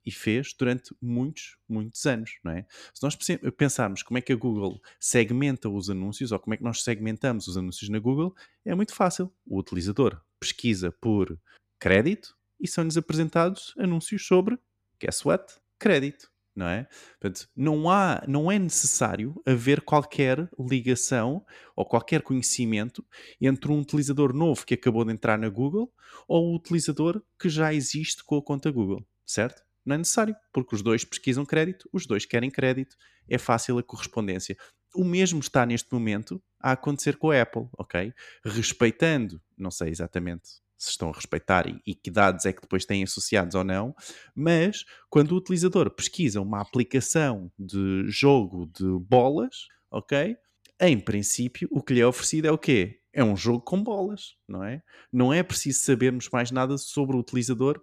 e fez durante muitos, muitos anos. Não é? Se nós pensarmos como é que a Google segmenta os anúncios ou como é que nós segmentamos os anúncios na Google, é muito fácil. O utilizador pesquisa por crédito e são-lhes apresentados anúncios sobre, guess what, crédito. Não é? Portanto, não, há, não é necessário haver qualquer ligação ou qualquer conhecimento entre um utilizador novo que acabou de entrar na Google ou o um utilizador que já existe com a conta Google, certo? Não é necessário, porque os dois pesquisam crédito, os dois querem crédito, é fácil a correspondência. O mesmo está neste momento a acontecer com a Apple, ok? Respeitando, não sei exatamente. Se estão a respeitar e, e que dados é que depois têm associados ou não, mas quando o utilizador pesquisa uma aplicação de jogo de bolas, ok? Em princípio, o que lhe é oferecido é o quê? É um jogo com bolas, não é? Não é preciso sabermos mais nada sobre o utilizador